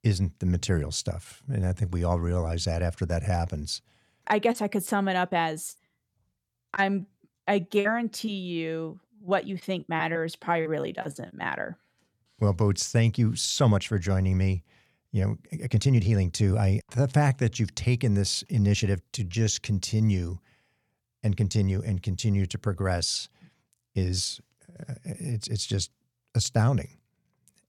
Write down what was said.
isn't the material stuff. And I think we all realize that after that happens. I guess I could sum it up as I'm I guarantee you what you think matters probably really doesn't matter. Well, Boots, thank you so much for joining me you know a continued healing too i the fact that you've taken this initiative to just continue and continue and continue to progress is uh, it's it's just astounding